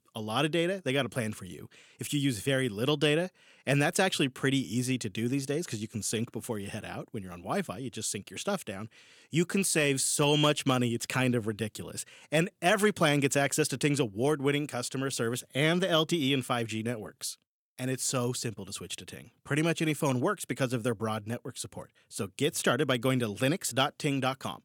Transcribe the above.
a lot of data, they got a plan for you. If you use very little data, and that's actually pretty easy to do these days because you can sync before you head out when you're on Wi Fi, you just sync your stuff down, you can save so much money. It's kind of ridiculous. And every plan gets access to Ting's award winning customer service and the LTE and 5G networks. And it's so simple to switch to Ting. Pretty much any phone works because of their broad network support. So get started by going to linux.ting.com.